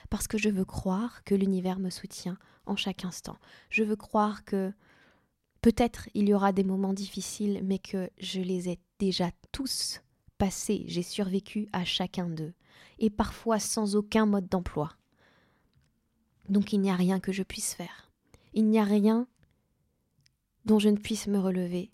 parce que je veux croire que l'univers me soutient en chaque instant. Je veux croire que peut-être il y aura des moments difficiles, mais que je les ai déjà tous passés, j'ai survécu à chacun d'eux, et parfois sans aucun mode d'emploi. Donc il n'y a rien que je puisse faire. Il n'y a rien dont je ne puisse me relever.